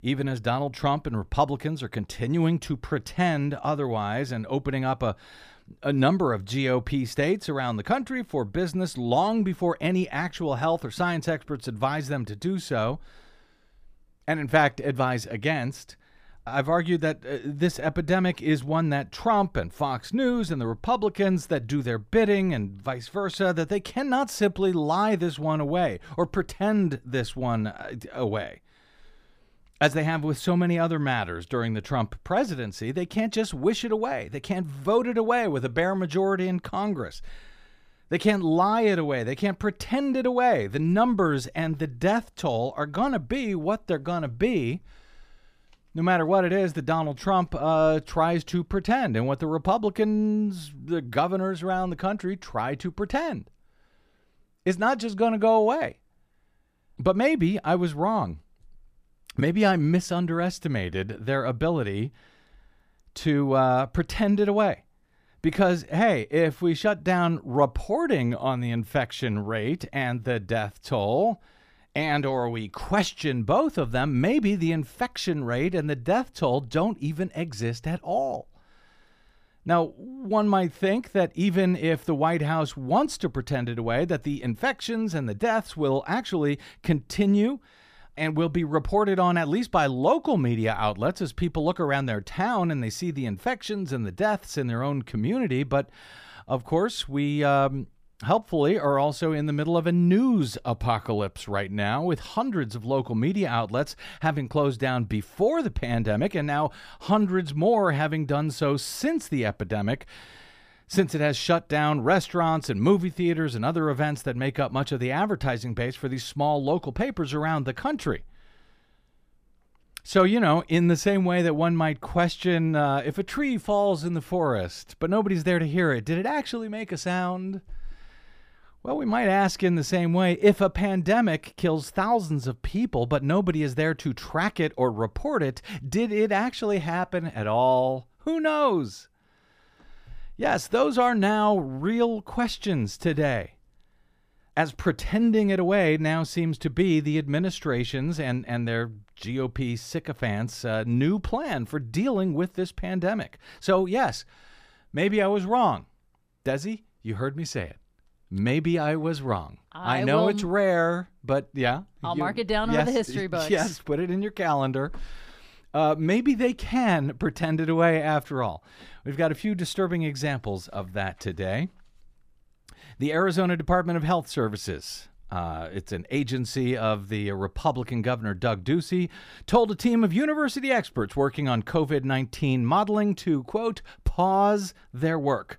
even as Donald Trump and Republicans are continuing to pretend otherwise and opening up a a number of gop states around the country for business long before any actual health or science experts advise them to do so and in fact advise against i've argued that this epidemic is one that trump and fox news and the republicans that do their bidding and vice versa that they cannot simply lie this one away or pretend this one away. As they have with so many other matters during the Trump presidency, they can't just wish it away. They can't vote it away with a bare majority in Congress. They can't lie it away. They can't pretend it away. The numbers and the death toll are going to be what they're going to be, no matter what it is that Donald Trump uh, tries to pretend and what the Republicans, the governors around the country try to pretend. It's not just going to go away. But maybe I was wrong. Maybe I misunderestimated their ability to uh, pretend it away. Because, hey, if we shut down reporting on the infection rate and the death toll, and or we question both of them, maybe the infection rate and the death toll don't even exist at all. Now, one might think that even if the White House wants to pretend it away, that the infections and the deaths will actually continue, and will be reported on at least by local media outlets as people look around their town and they see the infections and the deaths in their own community. But of course, we um, helpfully are also in the middle of a news apocalypse right now, with hundreds of local media outlets having closed down before the pandemic and now hundreds more having done so since the epidemic. Since it has shut down restaurants and movie theaters and other events that make up much of the advertising base for these small local papers around the country. So, you know, in the same way that one might question uh, if a tree falls in the forest, but nobody's there to hear it, did it actually make a sound? Well, we might ask in the same way if a pandemic kills thousands of people, but nobody is there to track it or report it, did it actually happen at all? Who knows? Yes, those are now real questions today, as pretending it away now seems to be the administration's and, and their GOP sycophants' uh, new plan for dealing with this pandemic. So, yes, maybe I was wrong. Desi, you heard me say it. Maybe I was wrong. I, I know it's rare, but yeah. I'll you, mark it down yes, on the history books. Yes, put it in your calendar. Uh, maybe they can pretend it away after all. We've got a few disturbing examples of that today. The Arizona Department of Health Services, uh, it's an agency of the Republican Governor Doug Ducey, told a team of university experts working on COVID 19 modeling to, quote, pause their work.